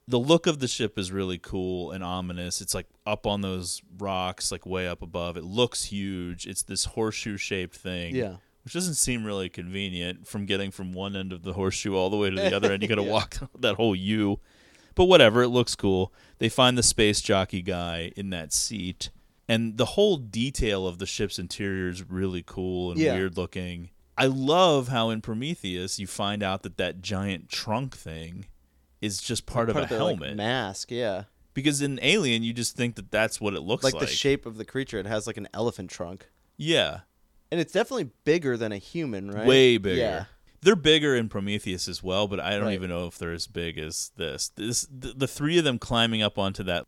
the look of the ship is really cool and ominous it's like up on those rocks like way up above it looks huge it's this horseshoe shaped thing yeah which doesn't seem really convenient from getting from one end of the horseshoe all the way to the other end you gotta yeah. walk that whole u but whatever, it looks cool. They find the space jockey guy in that seat, and the whole detail of the ship's interior is really cool and yeah. weird looking. I love how in Prometheus you find out that that giant trunk thing is just part, of, part a of a the, helmet like, mask. Yeah. Because in Alien, you just think that that's what it looks like, like the shape of the creature. It has like an elephant trunk. Yeah, and it's definitely bigger than a human, right? Way bigger. Yeah they're bigger in prometheus as well but i don't right. even know if they're as big as this, this th- the three of them climbing up onto that